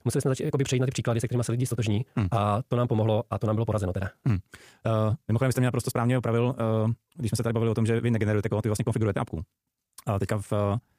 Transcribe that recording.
Museli jsme začít jakoby přejít na ty příklady, se kterými se lidi stotožní, hmm. a to nám pomohlo, a to nám bylo porazeno teda. Hmm. Uh, mimochodem, vy jste mě naprosto správně opravil, uh, když jsme se tady bavili o tom, že vy negenerujete kod, vy vlastně konfigurujete apku teďka